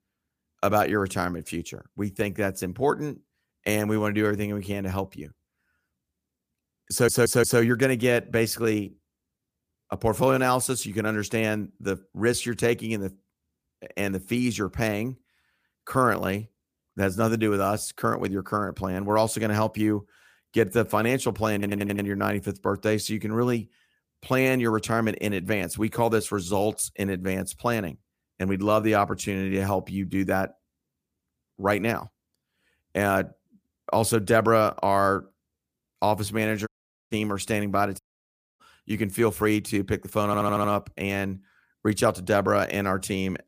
about your retirement future. We think that's important, and we want to do everything we can to help you. So you're going to get basically a portfolio analysis. You can understand the risks you're taking and the and the fees you're paying currently. That has nothing to do with us current with your current plan we're also going to help you get the financial plan to your 95th birthday so you can really plan your retirement in advance we call this results in advance planning and we'd love the opportunity to help you do that right now and uh, also Deborah our office manager team are standing by to take you can feel free to pick the phone up and reach out to Deborah and our team